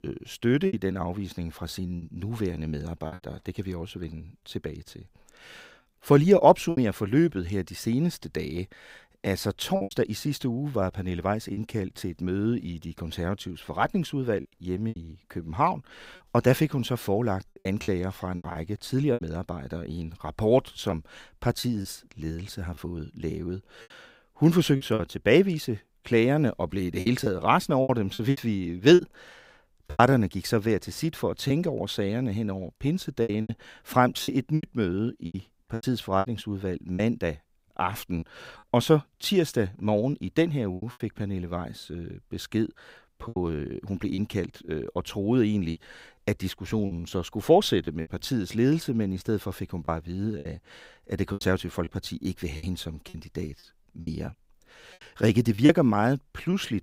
støtte i den afvisning fra sine nuværende medarbejdere. Det kan vi også vende tilbage til. For lige at opsummere forløbet her de seneste dage. Altså torsdag i sidste uge var Pernille Weiss indkaldt til et møde i de konservatives forretningsudvalg hjemme i København. Og der fik hun så forelagt anklager fra en række tidligere medarbejdere i en rapport, som partiets ledelse har fået lavet. Hun forsøgte så at tilbagevise klagerne og blev det hele taget rasende over dem, så vidt vi ved. Parterne gik så hver til sit for at tænke over sagerne hen over pinsedagene, frem til et nyt møde i partiets forretningsudvalg mandag aften. Og så tirsdag morgen i den her uge fik Pernille Weiss øh, besked på, øh, hun blev indkaldt øh, og troede egentlig, at diskussionen så skulle fortsætte med partiets ledelse, men i stedet for fik hun bare at vide, at, at det konservative Folkeparti ikke vil have hende som kandidat mere. Rikke, det virker meget